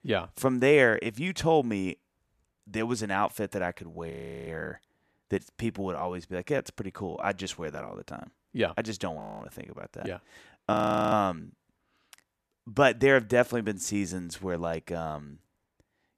Yeah. From there, if you told me there was an outfit that I could wear that people would always be like, Yeah, it's pretty cool, i just wear that all the time. Yeah. I just don't want to think about that. Yeah. Um, but there have definitely been seasons where, like, um,